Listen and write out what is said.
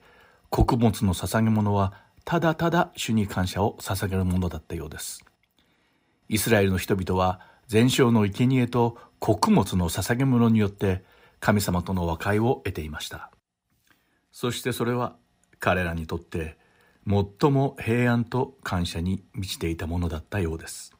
穀物の捧げ物はただただ主に感謝を捧げるものだったようですイスラエルの人々は全唱の生贄と穀物の捧げ物によって神様との和解を得ていましたそしてそれは彼らにとって最も平安と感謝に満ちていたものだったようです